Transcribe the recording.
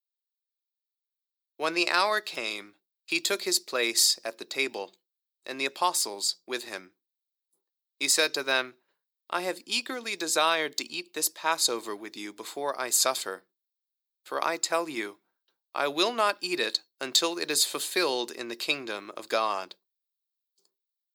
When the hour came, he took his place at the table, and the apostles with him. He said to them, I have eagerly desired to eat this Passover with you before I suffer, for I tell you, I will not eat it until it is fulfilled in the kingdom of God.